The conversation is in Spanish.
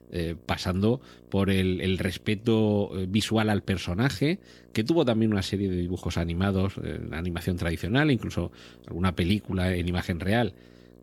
pasando por el, el respeto visual al personaje, que tuvo también una serie de dibujos animados, eh, animación tradicional, incluso alguna película en imagen real,